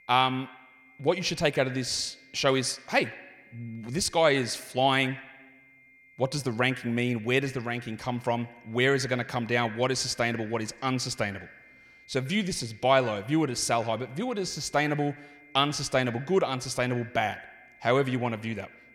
Um, what you should take out of this show is, hey. This guy is flying. What does the ranking mean? Where does the ranking come from? Where is it going to come down? What is sustainable? What is unsustainable? So, view this as buy low, view it as sell high, but view it as sustainable, unsustainable, good, unsustainable, bad. However, you want to view that.